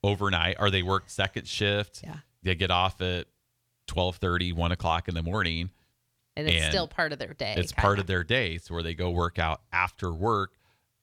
overnight or they work second shift. Yeah. They get off at 12 30, one o'clock in the morning. And it's and still part of their day. It's kinda. part of their day. So where they go work out after work.